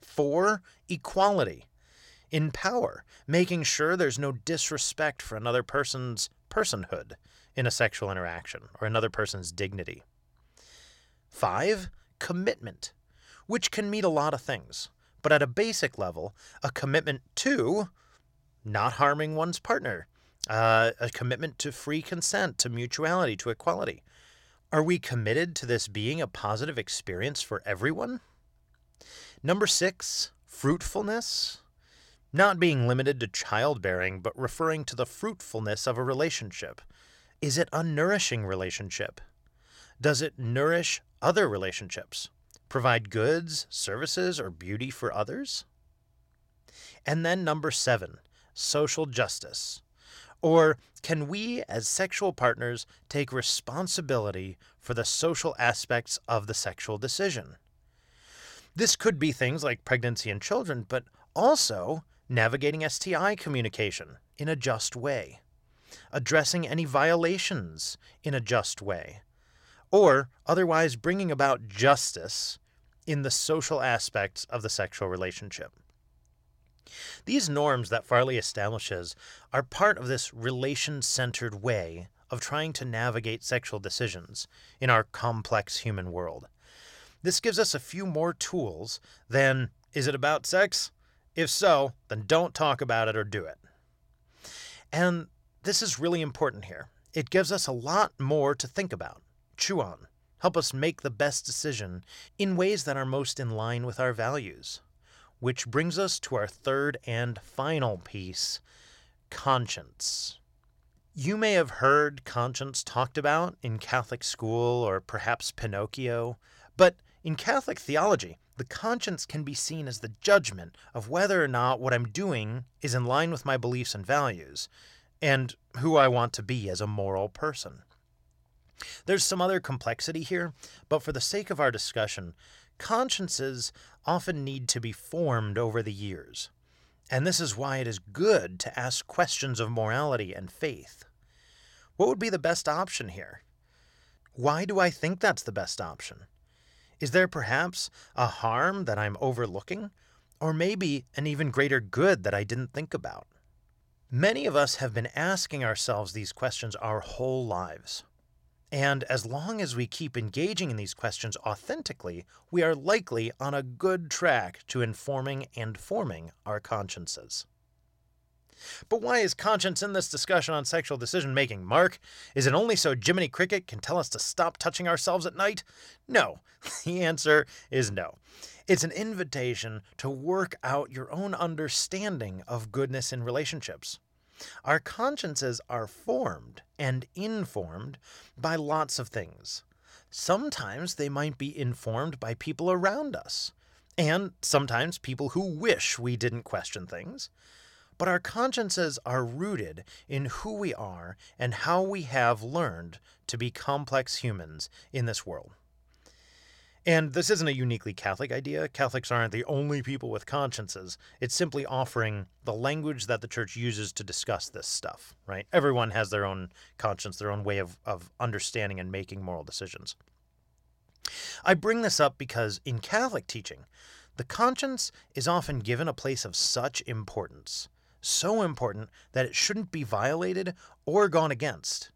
Four, equality. In power, making sure there's no disrespect for another person's personhood in a sexual interaction or another person's dignity. Five, commitment, which can mean a lot of things, but at a basic level, a commitment to not harming one's partner. Uh, a commitment to free consent, to mutuality, to equality. Are we committed to this being a positive experience for everyone? Number six, fruitfulness. Not being limited to childbearing, but referring to the fruitfulness of a relationship. Is it a nourishing relationship? Does it nourish other relationships, provide goods, services, or beauty for others? And then number seven, social justice. Or can we as sexual partners take responsibility for the social aspects of the sexual decision? This could be things like pregnancy and children, but also navigating STI communication in a just way, addressing any violations in a just way, or otherwise bringing about justice in the social aspects of the sexual relationship. These norms that Farley establishes are part of this relation centered way of trying to navigate sexual decisions in our complex human world. This gives us a few more tools than is it about sex? If so, then don't talk about it or do it. And this is really important here. It gives us a lot more to think about, chew on, help us make the best decision in ways that are most in line with our values. Which brings us to our third and final piece, conscience. You may have heard conscience talked about in Catholic school or perhaps Pinocchio, but in Catholic theology, the conscience can be seen as the judgment of whether or not what I'm doing is in line with my beliefs and values, and who I want to be as a moral person. There's some other complexity here, but for the sake of our discussion, Consciences often need to be formed over the years, and this is why it is good to ask questions of morality and faith. What would be the best option here? Why do I think that's the best option? Is there perhaps a harm that I'm overlooking, or maybe an even greater good that I didn't think about? Many of us have been asking ourselves these questions our whole lives. And as long as we keep engaging in these questions authentically, we are likely on a good track to informing and forming our consciences. But why is conscience in this discussion on sexual decision making, Mark? Is it only so Jiminy Cricket can tell us to stop touching ourselves at night? No, the answer is no. It's an invitation to work out your own understanding of goodness in relationships. Our consciences are formed and informed by lots of things. Sometimes they might be informed by people around us, and sometimes people who wish we didn't question things. But our consciences are rooted in who we are and how we have learned to be complex humans in this world. And this isn't a uniquely Catholic idea. Catholics aren't the only people with consciences. It's simply offering the language that the church uses to discuss this stuff, right? Everyone has their own conscience, their own way of, of understanding and making moral decisions. I bring this up because in Catholic teaching, the conscience is often given a place of such importance, so important that it shouldn't be violated or gone against,